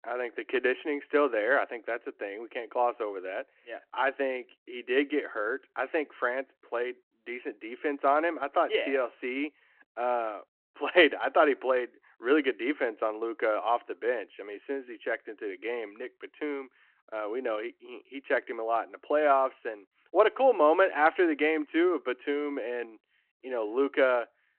I think the conditioning still there. I think that's a thing we can't gloss over that. Yeah, I think he did get hurt. I think France played decent defense on him. I thought yeah. TLC uh, played. I thought he played really good defense on Luca off the bench. I mean, as soon as he checked into the game, Nick Batum. Uh, we know he, he he checked him a lot in the playoffs, and what a cool moment after the game too of Batum and you know Luca.